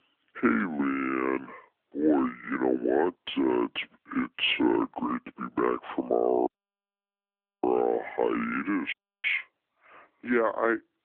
Hey, Leanne boy you know what uh, it's it's uh, great to be back from our uh, hiatus yeah I,